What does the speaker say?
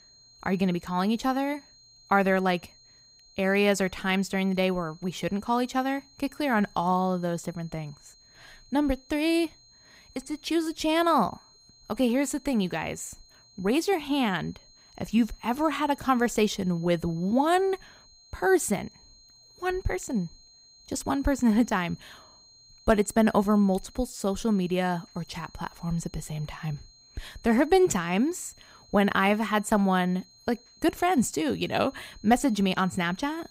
Are you going to be calling each other? Are there like areas or times during the day where we shouldn't call each other? Get clear on all of those different things. Number three is to choose a channel. Okay, here's the thing, you guys raise your hand if you've ever had a conversation with one person, one person, just one person at a time. But it's been over multiple social media or chat platforms at the same time. There have been times when I've had someone, like good friends too, you know, message me on Snapchat,